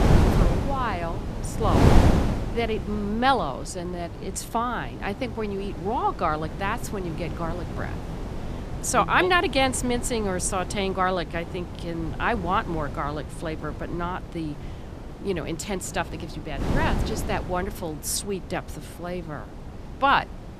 for a while slow that it mellows and that it's fine i think when you eat raw garlic that's when you get garlic breath so I'm not against mincing or sautéing garlic. I think, and I want more garlic flavor, but not the, you know, intense stuff that gives you bad breath. Just that wonderful sweet depth of flavor. But